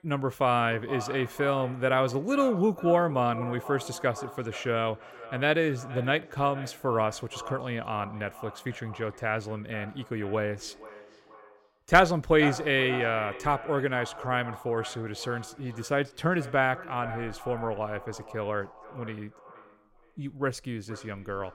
number five is a film that I was a little lukewarm on when we first discussed it for the show, and that is *The Night Comes for Us*, which is currently on Netflix, featuring Joe Taslim and Ico Uweas. Taslim plays a uh, top organized crime enforcer who discerns, he decides to turn his back on his former life as a killer when he, he rescues this young girl.